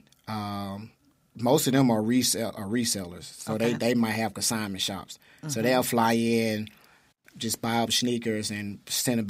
Um, most of them are resell- are resellers. So okay. they, they might have consignment shops. Mm-hmm. So they'll fly in, just buy up sneakers and send them